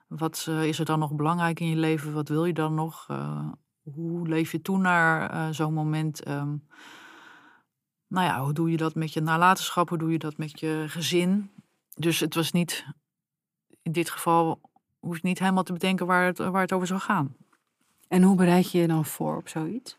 Wat uh, is er dan nog belangrijk in je leven? Wat wil je dan nog? Uh, hoe leef je toe naar uh, zo'n moment... Um... Nou ja, hoe doe je dat met je nalatenschap? Hoe doe je dat met je gezin? Dus het was niet... In dit geval hoef je niet helemaal te bedenken waar het, waar het over zou gaan. En hoe bereid je je dan voor op zoiets?